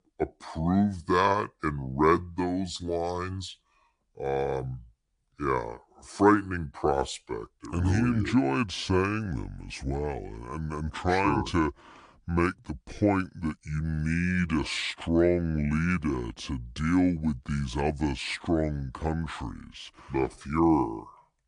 approved that and read those lines, um, yeah, frightening prospect. It and really he enjoyed is. saying them as well and, and trying sure. to make the point that you need a strong leader to deal with these other strong countries, the Fuhrer.